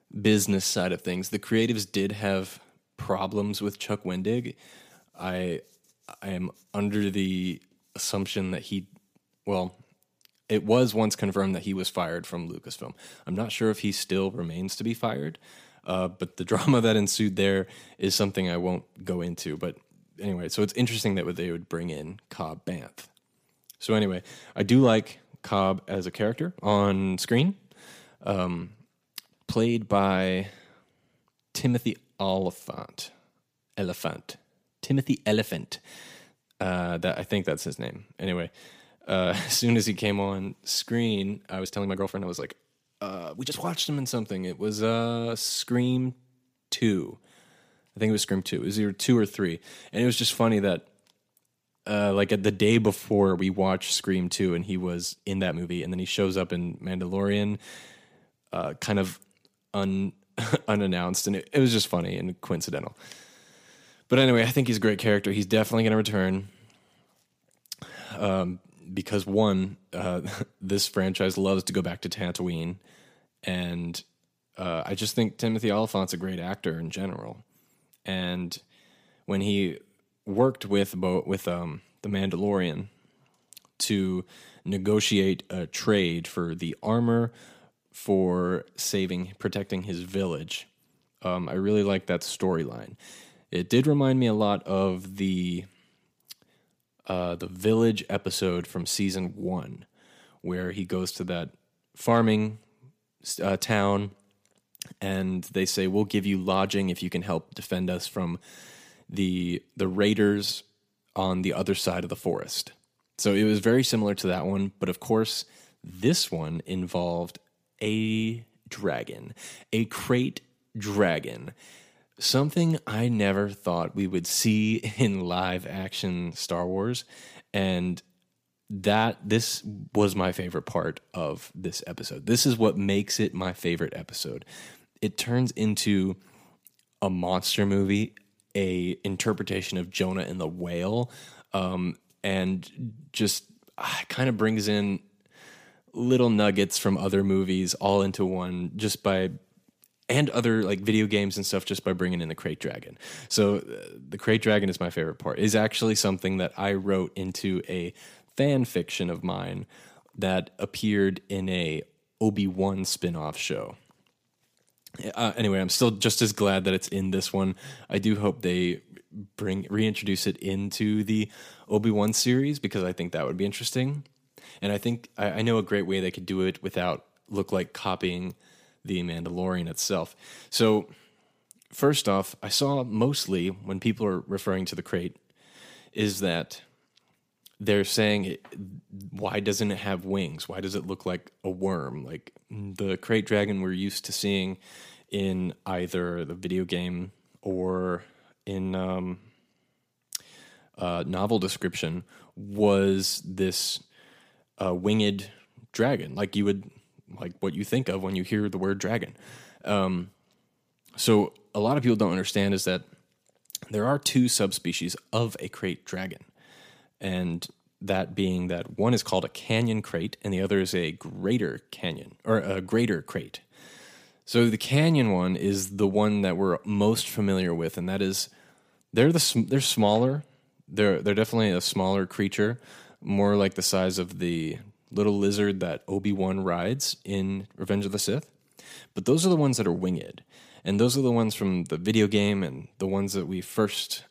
business side of things, the creatives did have problems with Chuck Wendig. I, I am under the assumption that he well, it was once confirmed that he was fired from lucasfilm. i'm not sure if he still remains to be fired, uh, but the drama that ensued there is something i won't go into. but anyway, so it's interesting that they would bring in cobb banth. so anyway, i do like cobb as a character on screen, um, played by timothy oliphant, elephant, timothy elephant, uh, that i think that's his name, anyway. Uh, as soon as he came on screen i was telling my girlfriend i was like uh, we just watched him in something it was uh, scream 2 i think it was scream 2 it was either 2 or 3 and it was just funny that uh, like at the day before we watched scream 2 and he was in that movie and then he shows up in mandalorian uh, kind of un- unannounced and it, it was just funny and coincidental but anyway i think he's a great character he's definitely going to return um, because one, uh, this franchise loves to go back to Tatooine, and uh, I just think Timothy Oliphant's a great actor in general. And when he worked with, with um, the Mandalorian to negotiate a trade for the armor for saving, protecting his village, um, I really like that storyline. It did remind me a lot of the... Uh, the village episode from season one, where he goes to that farming uh, town and they say, We'll give you lodging if you can help defend us from the, the raiders on the other side of the forest. So it was very similar to that one, but of course, this one involved a dragon, a crate dragon something i never thought we would see in live action star wars and that this was my favorite part of this episode this is what makes it my favorite episode it turns into a monster movie a interpretation of jonah and the whale um, and just uh, kind of brings in little nuggets from other movies all into one just by and other like video games and stuff just by bringing in the crate dragon. So uh, the crate dragon is my favorite part. It's actually something that I wrote into a fan fiction of mine that appeared in a Obi-Wan spin-off show. Uh, anyway, I'm still just as glad that it's in this one. I do hope they bring reintroduce it into the Obi-Wan series because I think that would be interesting. And I think I, I know a great way they could do it without look like copying the Mandalorian itself. So, first off, I saw mostly when people are referring to the crate is that they're saying, "Why doesn't it have wings? Why does it look like a worm?" Like the crate dragon we're used to seeing in either the video game or in um, uh, novel description was this uh, winged dragon, like you would like what you think of when you hear the word dragon. Um, so a lot of people don't understand is that there are two subspecies of a crate dragon. And that being that one is called a canyon crate and the other is a greater canyon or a greater crate. So the canyon one is the one that we're most familiar with and that is they're the, they're smaller. They're they're definitely a smaller creature, more like the size of the Little lizard that Obi Wan rides in Revenge of the Sith. But those are the ones that are winged. And those are the ones from the video game and the ones that we first